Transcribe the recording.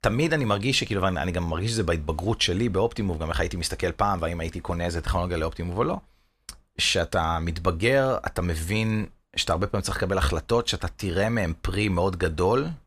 תמיד אני מרגיש שכאילו אני, אני גם מרגיש את זה בהתבגרות שלי באופטימוב גם איך הייתי מסתכל פעם והאם הייתי קונה איזה טכנוגיה לאופטימוב או לא. כשאתה מתבגר אתה מבין. שאתה הרבה פעמים צריך לקבל החלטות שאתה תראה מהם פרי מאוד גדול,